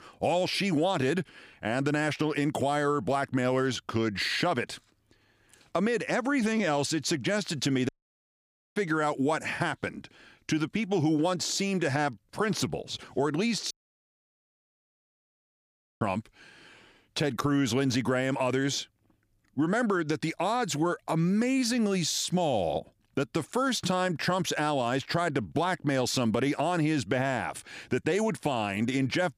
all she wanted, and the National Enquirer blackmailers could shove it. Amid everything else it suggested to me that figure out what happened to the people who once seemed to have principles or at least Trump Ted Cruz Lindsey Graham others remember that the odds were amazingly small that the first time Trump's allies tried to blackmail somebody on his behalf that they would find in Jeff